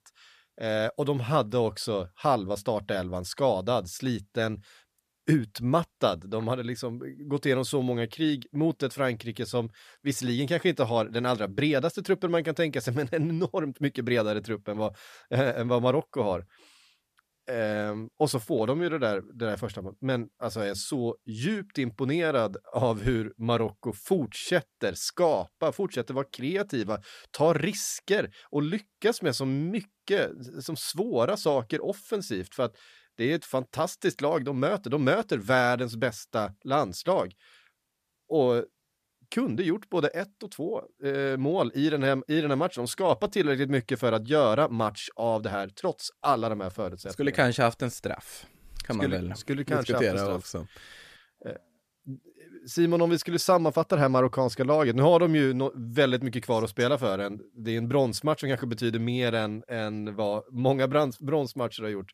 eh, och de hade också halva startelvan skadad, sliten utmattad. De hade liksom gått igenom så många krig mot ett Frankrike som visserligen kanske inte har den allra bredaste truppen man kan tänka sig men en enormt mycket bredare trupp än vad, äh, vad Marocko har. Ehm, och så får de ju det där, det där första, men alltså jag är så djupt imponerad av hur Marocko fortsätter skapa, fortsätter vara kreativa, ta risker och lyckas med så mycket, så svåra saker offensivt för att det är ett fantastiskt lag de möter, de möter världens bästa landslag och kunde gjort både ett och två eh, mål i den, här, i den här matchen. De skapar tillräckligt mycket för att göra match av det här trots alla de här förutsättningarna. Skulle det kanske haft en straff, kan skulle, man väl diskutera också. Simon, om vi skulle sammanfatta det här marockanska laget, nu har de ju no- väldigt mycket kvar att spela för en. Det är en bronsmatch som kanske betyder mer än, än vad många brans- bronsmatcher har gjort